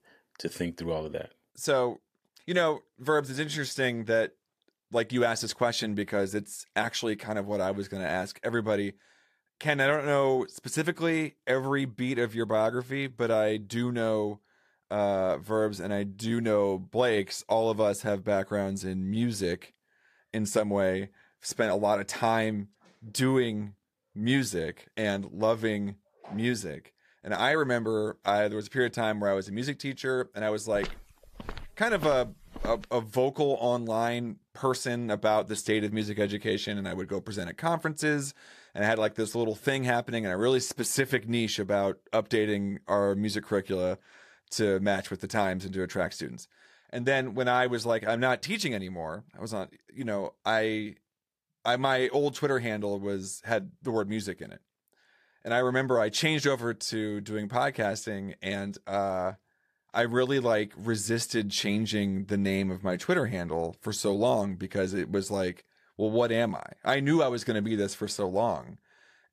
to think through all of that? So, you know, verbs. It's interesting that, like, you asked this question because it's actually kind of what I was going to ask everybody ken i don't know specifically every beat of your biography but i do know uh, verbs and i do know blake's all of us have backgrounds in music in some way spent a lot of time doing music and loving music and i remember i there was a period of time where i was a music teacher and i was like kind of a a, a vocal online person about the state of music education. And I would go present at conferences and I had like this little thing happening and a really specific niche about updating our music curricula to match with the times and to attract students. And then when I was like, I'm not teaching anymore, I was on, you know, I, I, my old Twitter handle was, had the word music in it. And I remember I changed over to doing podcasting and, uh, I really like resisted changing the name of my Twitter handle for so long because it was like, well, what am I? I knew I was going to be this for so long.